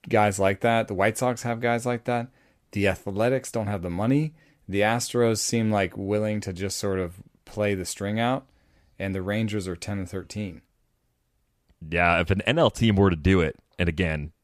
guys like that. The White Sox have guys like that. The athletics don't have the money. The Astros seem like willing to just sort of play the string out and the Rangers are 10 and 13. Yeah, if an NL team were to do it and again,